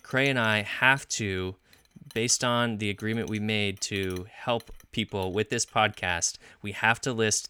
Cray and I have to. Based on the agreement we made to help people with this podcast, we have to list